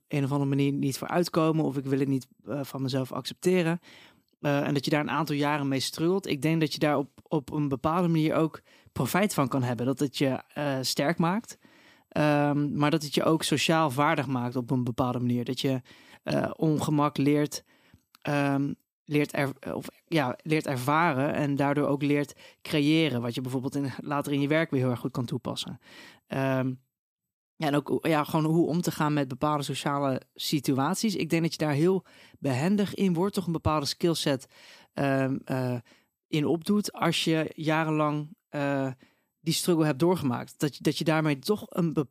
een of andere manier niet voor uitkomen... of ik wil het niet uh, van mezelf accepteren. Uh, en dat je daar een aantal jaren mee strult. Ik denk dat je daar op, op een bepaalde manier ook profijt van kan hebben. Dat het je uh, sterk maakt. Um, maar dat het je ook sociaal vaardig maakt op een bepaalde manier. Dat je uh, ongemak leert, um, leert, er, of, ja, leert ervaren en daardoor ook leert creëren... wat je bijvoorbeeld in, later in je werk weer heel erg goed kan toepassen. Um, en ook ja, gewoon hoe om te gaan met bepaalde sociale situaties. Ik denk dat je daar heel behendig in wordt, toch een bepaalde skill set uh, uh, in opdoet, als je jarenlang uh, die struggle hebt doorgemaakt. Dat, dat je daarmee toch een